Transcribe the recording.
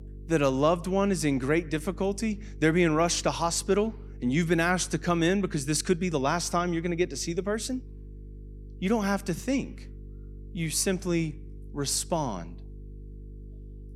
that a loved one is in great difficulty, they're being rushed to hospital and you've been asked to come in because this could be the last time you're going to get to see the person, you don't have to think. You simply respond.